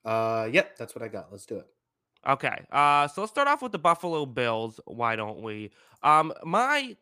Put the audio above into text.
yep, yeah, that's what I got. Let's do it. Okay. Uh, so let's start off with the Buffalo Bills. Why don't we? Um, my